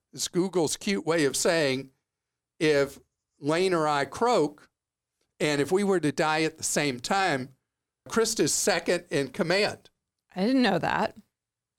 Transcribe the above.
It's Google's cute way of saying if Lane or I croak and if we were to die at the same time, Krista's second in command. I didn't know that.